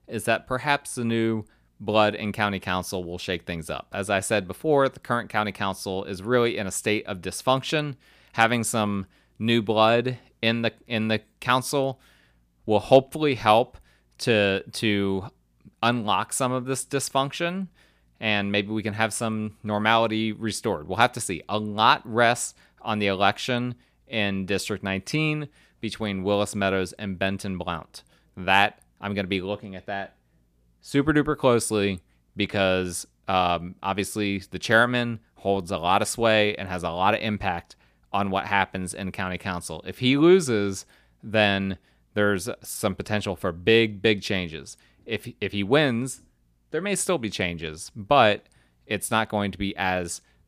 is that perhaps the new blood in county council will shake things up. As I said before, the current county council is really in a state of dysfunction. Having some new blood in the in the council will hopefully help to, to unlock some of this dysfunction and maybe we can have some normality restored. We'll have to see. A lot rests on the election in District 19 between Willis Meadows and Benton Blount that I'm going to be looking at that super duper closely because um, obviously the chairman holds a lot of sway and has a lot of impact on what happens in county council if he loses then there's some potential for big big changes if if he wins there may still be changes but it's not going to be as